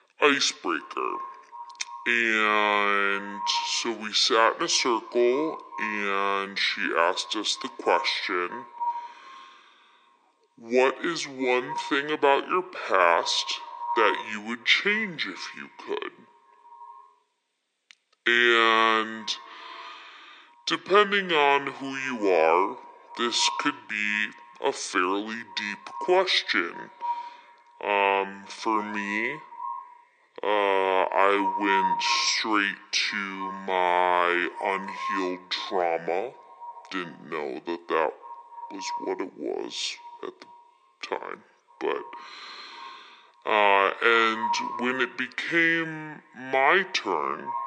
icebreaker, and so we sat in a circle and she asked us the question, "What is one thing about your past that you would change if you could?" And depending on who you are, this could be a fairly deep question. Um, for me, uh, I went straight to my unhealed trauma. Didn't know that that was what it was at the time, but uh, and when it became my turn,